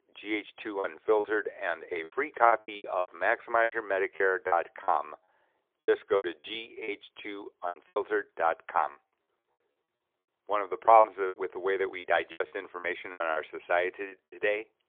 gh2 unfiltered and a free copy of maximizermedicare.com. just go to gh2unfiltered.com. one of the problems with the way that we digest information in our society today